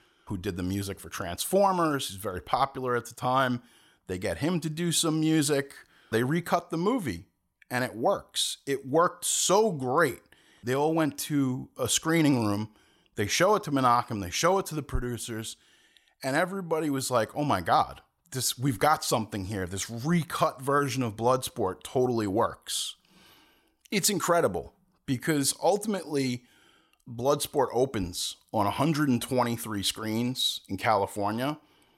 Who did the music for Transformers, he's very popular at the time. They get him to do some music, they recut the movie, and it works. It worked so great. They all went to a screening room, they show it to Menachem, they show it to the producers, and everybody was like, Oh my god, this we've got something here. This recut version of Bloodsport totally works. It's incredible because ultimately. Bloodsport opens on 123 screens in California.